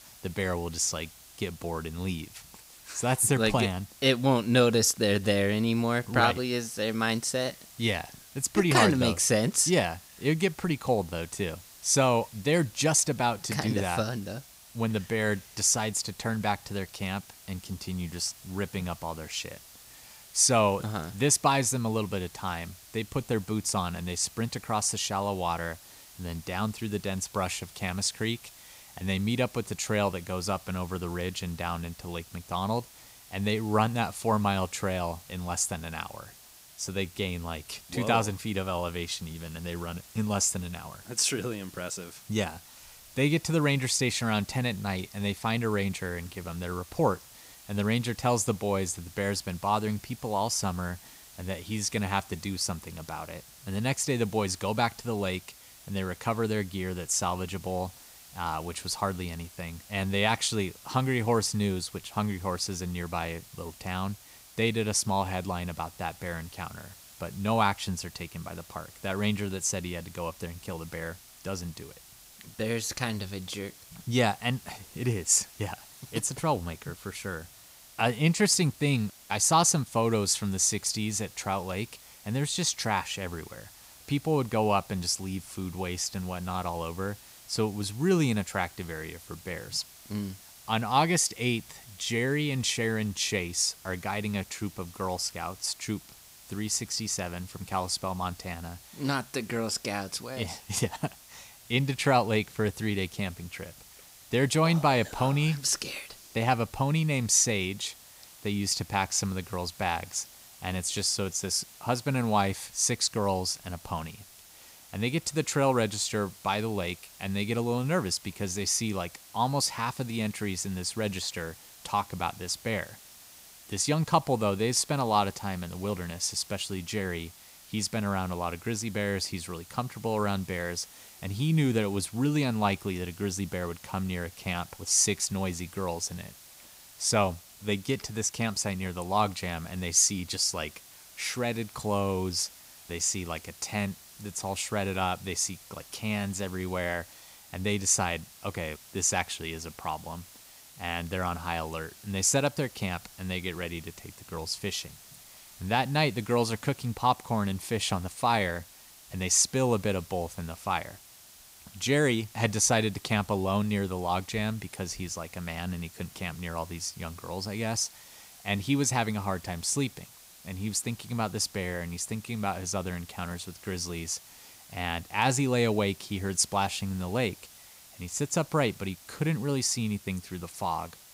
the bear will just like get bored and leave. So that's their like plan. It, it won't notice they're there anymore probably right. is their mindset. Yeah. It's pretty it kinda hard of though. makes sense. Yeah. It would get pretty cold though too. So they're just about to Kinda do that fun, when the bear decides to turn back to their camp and continue just ripping up all their shit. So uh-huh. this buys them a little bit of time. They put their boots on and they sprint across the shallow water and then down through the dense brush of Camus Creek, and they meet up with the trail that goes up and over the ridge and down into Lake McDonald, and they run that four-mile trail in less than an hour. So, they gain like 2,000 feet of elevation, even, and they run in less than an hour. That's really impressive. Yeah. They get to the ranger station around 10 at night and they find a ranger and give him their report. And the ranger tells the boys that the bear's been bothering people all summer and that he's gonna have to do something about it. And the next day, the boys go back to the lake and they recover their gear that's salvageable, uh, which was hardly anything. And they actually, Hungry Horse News, which Hungry Horse is a nearby little town they did a small headline about that bear encounter but no actions are taken by the park that ranger that said he had to go up there and kill the bear doesn't do it there's kind of a jerk. yeah and it is yeah it's a troublemaker for sure an uh, interesting thing i saw some photos from the sixties at trout lake and there's just trash everywhere people would go up and just leave food waste and whatnot all over so it was really an attractive area for bears. Mm. On August 8th, Jerry and Sharon Chase are guiding a troop of Girl Scouts, Troop 367 from Kalispell, Montana. Not the Girl Scouts way. In, yeah. Into Trout Lake for a three day camping trip. They're joined oh, by a no, pony. I'm scared. They have a pony named Sage they use to pack some of the girls' bags. And it's just so it's this husband and wife, six girls, and a pony. And they get to the trail register by the lake and they get a little nervous because they see like almost half of the entries in this register talk about this bear. This young couple though, they've spent a lot of time in the wilderness, especially Jerry. He's been around a lot of grizzly bears, he's really comfortable around bears, and he knew that it was really unlikely that a grizzly bear would come near a camp with six noisy girls in it. So, they get to this campsite near the log jam and they see just like shredded clothes. They see like a tent it's all shredded up. They see like cans everywhere and they decide, okay, this actually is a problem and they're on high alert. And they set up their camp and they get ready to take the girls fishing. And that night the girls are cooking popcorn and fish on the fire and they spill a bit of both in the fire. Jerry had decided to camp alone near the log jam because he's like a man and he couldn't camp near all these young girls, I guess. And he was having a hard time sleeping. And he was thinking about this bear and he's thinking about his other encounters with grizzlies. And as he lay awake, he heard splashing in the lake and he sits upright, but he couldn't really see anything through the fog.